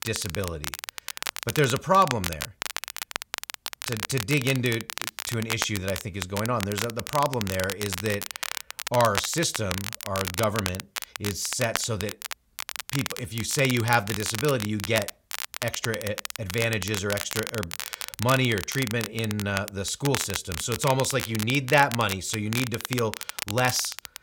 disability but there's a problem there to, to dig into to an issue that I think is going on there's a, the problem there is that our system our government is set so that people if you say you have the disability you get extra advantages or extra or money or treatment in uh, the school system. So it's almost like you need that money. so you need to feel less